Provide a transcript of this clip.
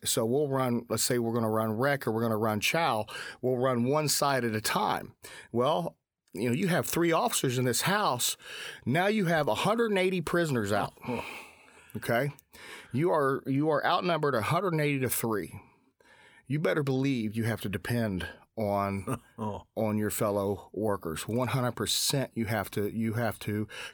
So we'll run. Let's say we're going to run wreck or we're going to run chow. We'll run one side at a time. Well you know you have 3 officers in this house now you have 180 prisoners out okay you are you are outnumbered 180 to 3 you better believe you have to depend on oh. on your fellow workers 100% you have to you have to